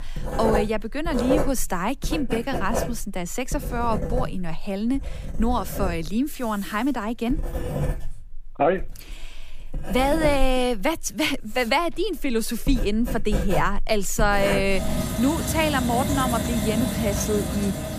Og jeg begynder lige hos dig, Kim Bækker-Rasmussen, der er 46 år og bor i Nørhalne, nord for Limfjorden. Hej med dig igen. Hej. Hvad hvad, hvad, hvad hvad er din filosofi inden for det her? Altså, nu taler Morten om at blive hjemmepasset i